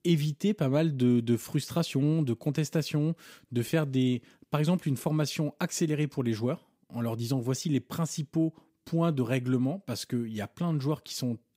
éviter pas mal de frustrations, de, frustration, de contestations, de faire des, par exemple une formation accélérée pour les joueurs en leur disant voici les principaux points de règlement, parce qu'il y a plein de joueurs qui sont